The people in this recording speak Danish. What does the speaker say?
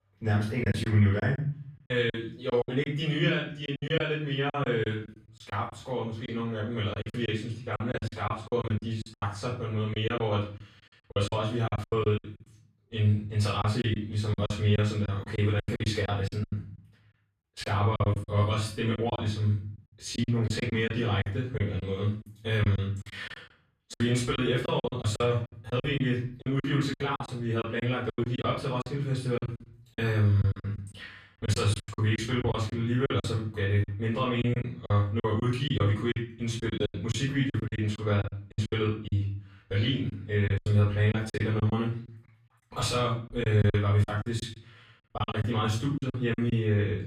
nærmest 21 minutter, ikke? Øh, jo, men ikke de nye er, de er nye er lidt mere øh, skarpt skåret, måske nogle af dem. Eller ikke fordi jeg ikke synes, de gamle er skarpt skåret, men de strakte sig på en måde mere, hvor, at, hvor jeg tror også, vi har fået en interesse i ligesom også mere sådan der, okay, hvordan kan vi skære det sådan skarpere, og, og også det med ord, ligesom sige nogle ting mere direkte på en eller anden måde. Øhm, så vi indspillede i efteråret, og så havde vi egentlig en udgivelse klar, som vi havde planlagt at udgive op til Roskilde Festival. Øhm, men så skulle vi ikke spille på Roskilde alligevel, og så gav det mindre mening at nå at udgive, og vi kunne ikke indspille den musikvideo, fordi den skulle være indspillet i Berlin, øh, som vi havde planlagt til et af nummerne. Og så øh, var vi faktisk bare rigtig meget i studiet, hjemme i